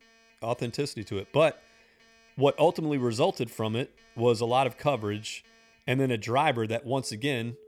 authenticity to it, but what ultimately resulted from it was a lot of coverage, and then a driver that once again